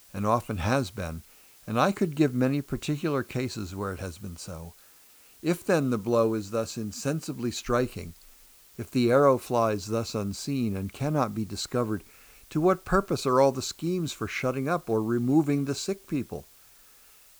and often has been, and I could give many particular cases where it has been so. If then the blow is thus insensibly striking, if the arrow flies thus unseen and cannot be discovered, to what purpose are all the schemes for shutting up or removing the sick people?